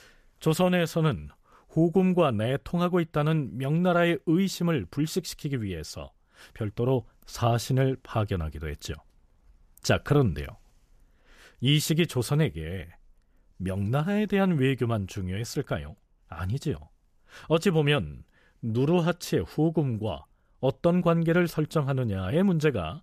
조선에서는 호금과 내통하고 있다는 명나라의 의심을 불식시키기 위해서 별도로 사신을 파견하기도 했죠 자, 그런데요. 이 시기 조선에게 명나라에 대한 외교만 중요했을까요? 아니지요. 어찌 보면 누루하치의 후금과 어떤 관계를 설정하느냐의 문제가